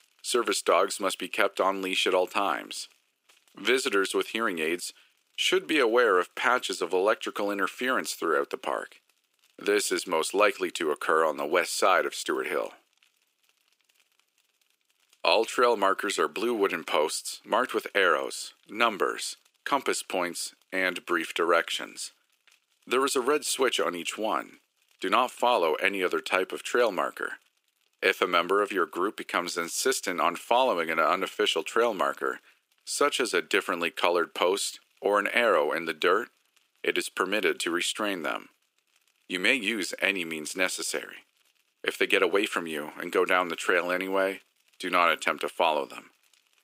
Service dogs must be kept on leash at all times. Visitors with hearing aids should be aware of patches of electrical interference throughout the park. This is most likely to occur on the west side of Stewart Hill. All trail markers are blue wooden posts marked with arrows, numbers, compass points, and brief directions. There is a red switch on each one. Do not follow any other type of trail marker. If a member of your group becomes insistent on following an unofficial trail marker, such as a differently colored post or an arrow in the dirt, it is permitted to restrain them. You may use any means necessary. If they get away from you and go down the trail anyway, do not attempt to follow them.